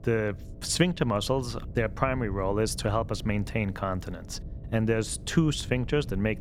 the sphincter muscles their primary role is to help us maintain continence and there's two sphincters that